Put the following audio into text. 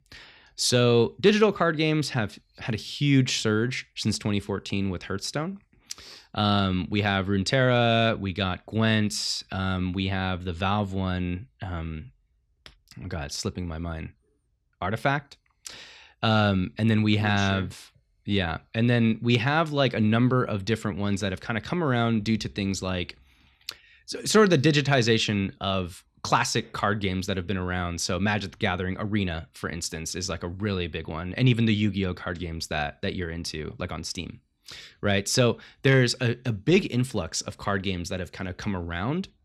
So, digital card games have had a huge surge since 2014 with Hearthstone. Um, we have Runeterra. We got Gwent. Um, we have the Valve one. Um, oh God, it's slipping my mind. Artifact. Um, and then we Not have sure. yeah. And then we have like a number of different ones that have kind of come around due to things like so, sort of the digitization of classic card games that have been around. So Magic the Gathering Arena, for instance, is like a really big one. And even the Yu-Gi-Oh! card games that that you're into, like on Steam. Right. So there's a, a big influx of card games that have kind of come around.